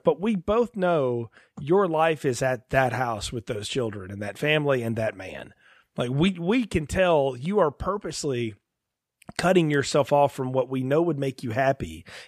but we both know your life is at that house with those children and that family and that man like we we can tell you are purposely cutting yourself off from what we know would make you happy